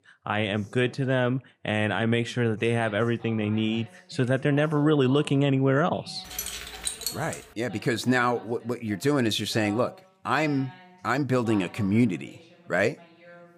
I am good to them and I make sure that they have everything they need so that they're never really looking anywhere else. Right. Yeah. Because now what, what you're doing is you're saying, look, I'm, I'm building a community, right?